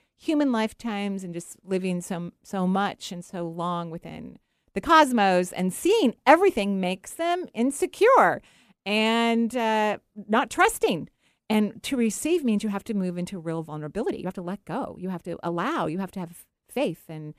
human lifetimes and just living so, so much and so long within the cosmos and seeing everything makes them insecure and uh, not trusting. And to receive means you have to move into real vulnerability you have to let go you have to allow you have to have faith and,